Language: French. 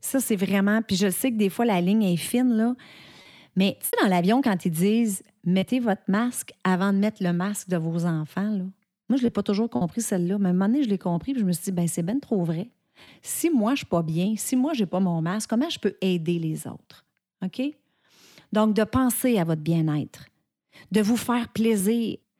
Ça, c'est vraiment... Puis je sais que des fois, la ligne est fine, là. Mais tu sais, dans l'avion, quand ils disent « Mettez votre masque avant de mettre le masque de vos enfants », là. Moi, je l'ai pas toujours compris, celle-là. Mais à un moment donné, je l'ai compris, puis je me suis dit « Bien, c'est bien trop vrai. Si moi, je suis pas bien, si moi, j'ai pas mon masque, comment je peux aider les autres? » OK? Donc, de penser à votre bien-être. De vous faire plaisir.